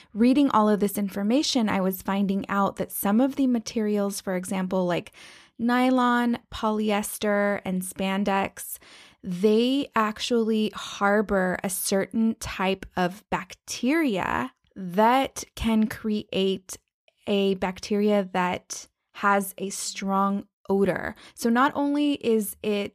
reading all of this information, I was finding out that some of the materials, for example, like Nylon, polyester, and spandex, they actually harbor a certain type of bacteria that can create a bacteria that has a strong odor. So not only is